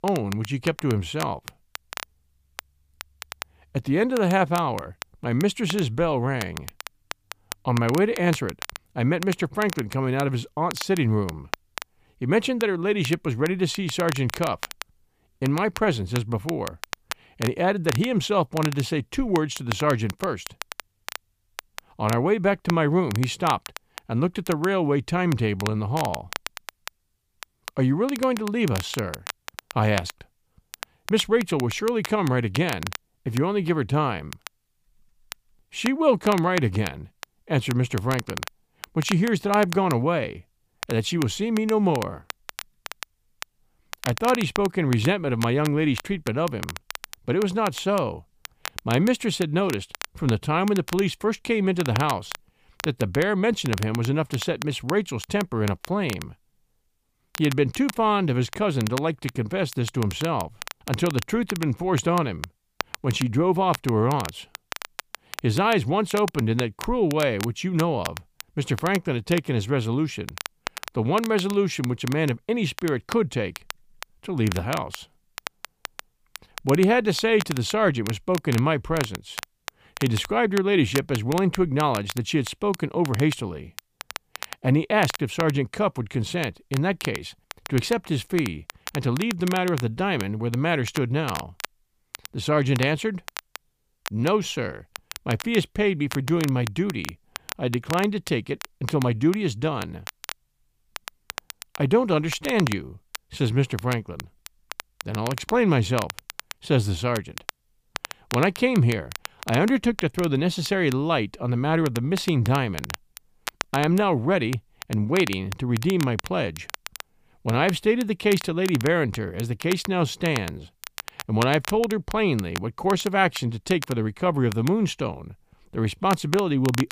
own which he kept to himself. At the end of the half hour, my mistress's bell rang. On my way to answer it, I met Mr. Franklin coming out of his aunt's sitting room. He mentioned that her ladyship was ready to see Sergeant Cuff, in my presence as before. And he added that he himself wanted to say two words to the sergeant first on our way back to my room. He stopped and looked at the railway timetable in the hall. "Are you really going to leave us, sir?" I asked. Miss Rachel will surely come right again if you only give her time. She will come right again, answered Mr. Franklin, when she hears that I have gone away, and that she will see me no more. I thought he spoke in resentment of my young lady's treatment of him. But it was not so. My mistress had noticed, from the time when the police first came into the house, that the bare mention of him was enough to set Miss Rachel's temper in a flame. He had been too fond of his cousin to like to confess this to himself, until the truth had been forced on him, when she drove off to her aunt's. His eyes once opened in that cruel way which you know of, Mr. Franklin had taken his resolution, the one resolution which a man of any spirit could take, to leave the house. What he had to say to the sergeant was spoken in my presence. He described her ladyship as willing to acknowledge that she had spoken over hastily. And he asked if Sergeant Cuff would consent, in that case, to accept his fee and to leave the matter of the diamond where the matter stood now. The sergeant answered, No, sir. My fee is paid me for doing my duty. I decline to take it until my duty is done. I don't understand you, says Mr. Franklin. Then I'll explain myself. Says the sergeant. When I came here, I undertook to throw the necessary light on the matter of the missing diamond. I am now ready and waiting to redeem my pledge. When I have stated the case to Lady Verinder as the case now stands, and when I have told her plainly what course of action to take for the recovery of the moonstone, the responsibility will be